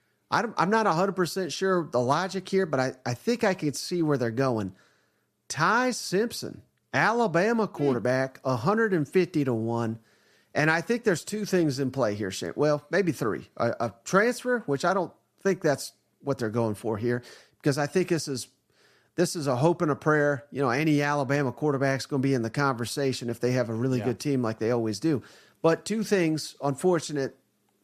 I I'm not hundred percent sure the logic here, but I think I can see where they're going. Ty Simpson. Alabama quarterback 150 to one and I think there's two things in play here Shane. well maybe three a, a transfer which I don't think that's what they're going for here because I think this is this is a hope and a prayer you know any Alabama quarterbacks going to be in the conversation if they have a really yeah. good team like they always do but two things unfortunate